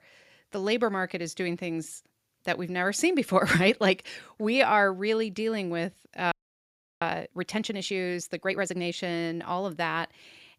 the labor market is doing things that we've never seen before right like we are really dealing with uh, retention issues the great resignation all of that